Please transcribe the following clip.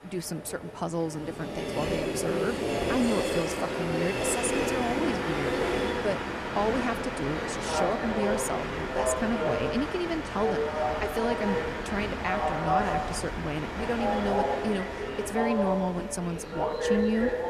do some certain puzzles and different things while they observe i know it feels fucking weird assessments are always weird but all we have to do is just show up and be ourselves in the best kind of way and you can even tell them i feel like i'm trying to act or not act a certain way and we don't even know what you know it's very normal when someone's watching you